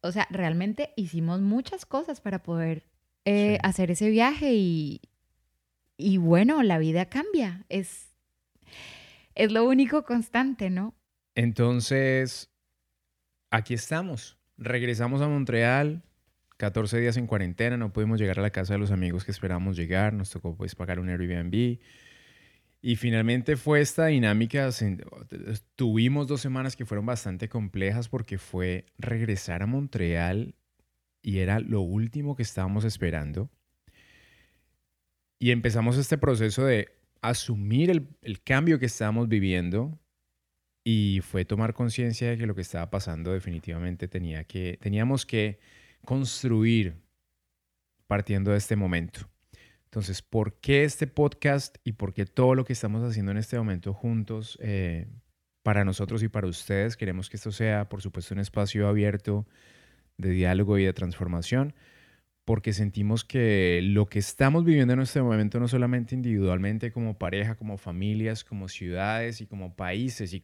o sea, realmente hicimos muchas cosas para poder eh, sí. hacer ese viaje y, y bueno, la vida cambia, es, es lo único constante, ¿no? Entonces, aquí estamos, regresamos a Montreal, 14 días en cuarentena, no pudimos llegar a la casa de los amigos que esperábamos llegar, nos tocó pues, pagar un Airbnb. Y finalmente fue esta dinámica, tuvimos dos semanas que fueron bastante complejas porque fue regresar a Montreal y era lo último que estábamos esperando. Y empezamos este proceso de asumir el, el cambio que estábamos viviendo y fue tomar conciencia de que lo que estaba pasando definitivamente tenía que, teníamos que construir partiendo de este momento. Entonces, ¿por qué este podcast y por qué todo lo que estamos haciendo en este momento juntos, eh, para nosotros y para ustedes, queremos que esto sea, por supuesto, un espacio abierto de diálogo y de transformación? Porque sentimos que lo que estamos viviendo en este momento, no solamente individualmente como pareja, como familias, como ciudades y como países y